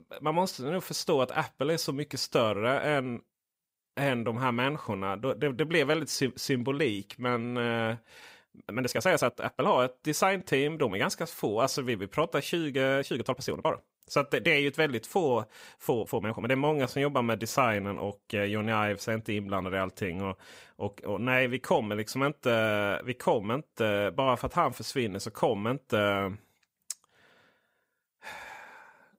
man måste nog man måste förstå att Apple är så mycket större än, än de här människorna. Det, det blev väldigt sy- symbolik. men... Eh, men det ska sägas att Apple har ett designteam. De är ganska få. Alltså vi pratar 20, 20-tal personer bara. Så att det är ju väldigt få, få, få människor. Men det är många som jobbar med designen och Johnny Ives är inte inblandade i allting. Och, och, och nej, vi kommer liksom inte. Vi kommer inte. Bara för att han försvinner så kommer inte